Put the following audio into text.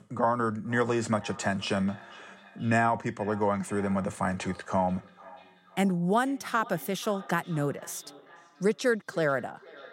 garnered nearly as much attention. Now, people are going through them with a fine tooth comb. And one top official got noticed Richard Clarida.